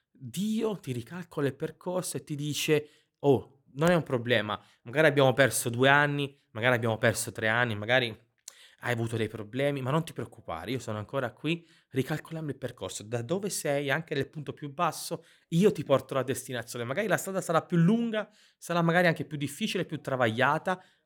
Dio ti ricalcola il percorso e ti dice: Oh, non è un problema. Magari abbiamo perso due anni, magari abbiamo perso tre anni, magari hai avuto dei problemi. Ma non ti preoccupare, io sono ancora qui. Ricalcoliamo il percorso, da dove sei? Anche nel punto più basso, io ti porto alla destinazione. Magari la strada sarà più lunga, sarà magari anche più difficile, più travagliata